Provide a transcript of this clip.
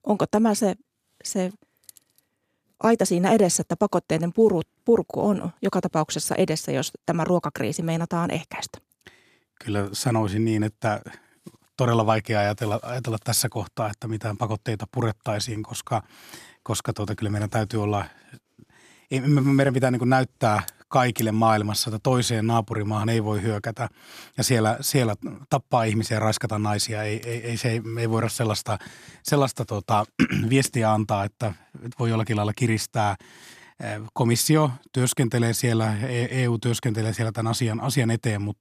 onko tämä se, se aita siinä edessä, että pakotteiden puru, purku on joka tapauksessa edessä, jos tämä ruokakriisi meinataan ehkäistä? Kyllä, sanoisin niin, että todella vaikea ajatella, ajatella tässä kohtaa, että mitään pakotteita purettaisiin, koska, koska tuota kyllä meidän täytyy olla, meidän pitää niin kuin näyttää, kaikille maailmassa, että toiseen naapurimaahan ei voi hyökätä ja siellä, siellä tappaa ihmisiä ja naisia. Ei, ei, ei, ei voi olla sellaista, sellaista tuota, viestiä antaa, että voi jollakin lailla kiristää. Komissio työskentelee siellä, EU työskentelee siellä tämän asian, asian eteen,